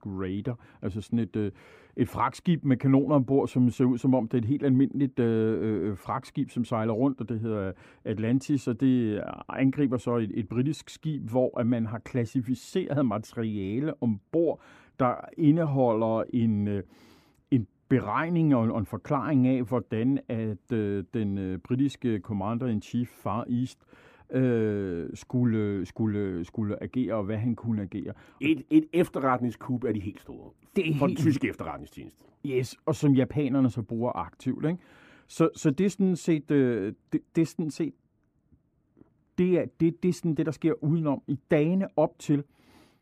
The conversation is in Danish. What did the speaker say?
raider, altså sådan et, et fragtskib med kanoner ombord, som ser ud som om det er et helt almindeligt øh, fragtskib, som sejler rundt, og det hedder Atlantis, og det angriber så et, et britisk skib, hvor man har klassificeret materiale ombord, der indeholder en. Øh, beregning og en forklaring af, hvordan at øh, den øh, britiske commander in chief Far East øh, skulle, skulle, skulle, agere, og hvad han kunne agere. Og, et, et, efterretningskub er de helt store. Det er For den helt... tyske efterretningstjeneste. Yes, og som japanerne så bruger aktivt. Ikke? Så, så, det er sådan set, øh, det, det, er sådan set, det er, det, det, er sådan det, der sker udenom i dagene op til,